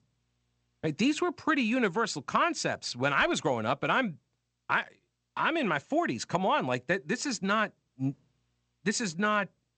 Right? These were pretty universal concepts when I was growing up, and I'm I am i am in my 40s. Come on, like that, This is not this is not